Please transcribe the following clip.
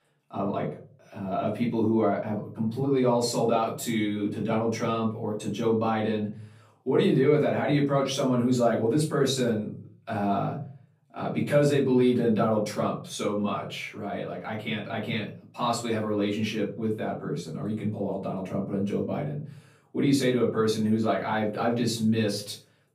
of like uh, of people who are have completely all sold out to to donald trump or to joe biden what do you do with that how do you approach someone who's like well this person uh, uh, because they believed in donald trump so much right like i can't i can't Possibly have a relationship with that person, or you can pull out Donald Trump, put Joe Biden. What do you say to a person who's like, I've I've dismissed